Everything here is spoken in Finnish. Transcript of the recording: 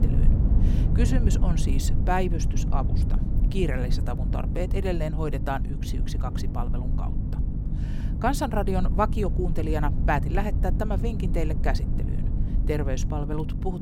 Kysymys on siis päivystysavusta kiireelliset avun tarpeet edelleen hoidetaan 112 palvelun kautta. Kansanradion vakiokuuntelijana päätin lähettää tämän vinkin teille käsittelyyn. Terveyspalvelut